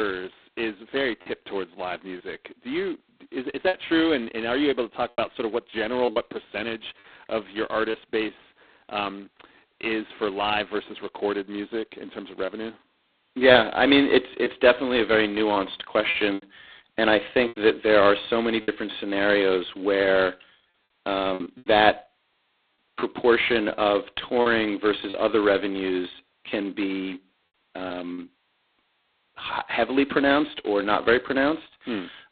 is very tipped towards live music. Do you is is that true? And, and are you able to talk about sort of what general what percentage of your artist base um, is for live versus recorded music in terms of revenue? Yeah, I mean it's it's definitely a very nuanced question, and I think that there are so many different scenarios where um, that proportion of touring versus other revenues can be um, h- heavily pronounced or not very pronounced.